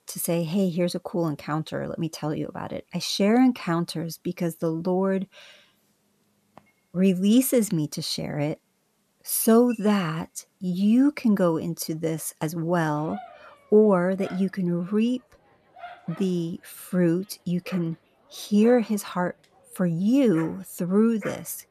to say, hey, here's a cool encounter. Let me tell you about it. I share encounters because the Lord releases me to share it so that you can go into this as well, or that you can reap the fruit. You can hear his heart for you through this